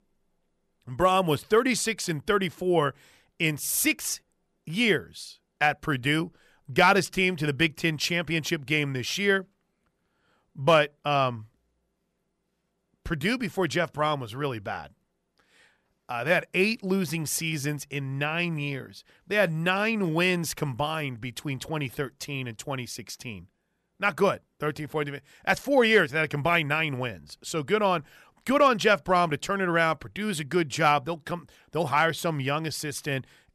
Brom was 36 and 34. In six years at Purdue, got his team to the Big Ten championship game this year. But um Purdue before Jeff Brown was really bad. Uh, they had eight losing seasons in nine years. They had nine wins combined between 2013 and 2016. Not good. 13, 14. 15. That's four years that combined nine wins. So good on. Good on Jeff Brom to turn it around. Purdue is a good job. They'll, come, they'll hire some young assistant,